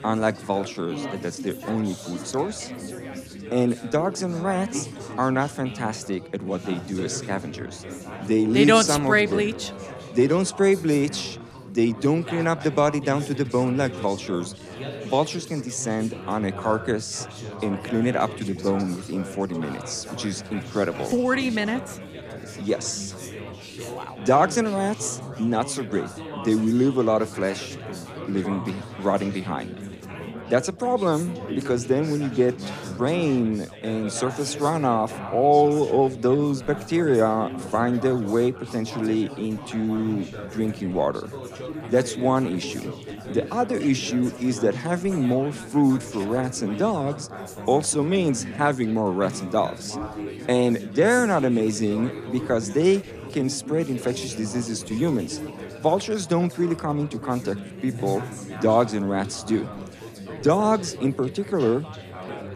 unlike vultures that that's their only food source and dogs and rats are not fantastic at what they do as scavengers they, they don't some spray the, bleach. They don't spray bleach. They don't clean up the body down to the bone like vultures. Vultures can descend on a carcass and clean it up to the bone within 40 minutes, which is incredible. 40 minutes? Yes. Wow. Dogs and rats, not so great. They will leave a lot of flesh living, rotting behind. That's a problem because then, when you get rain and surface runoff, all of those bacteria find their way potentially into drinking water. That's one issue. The other issue is that having more food for rats and dogs also means having more rats and dogs. And they're not amazing because they can spread infectious diseases to humans. Vultures don't really come into contact with people, dogs and rats do. Dogs in particular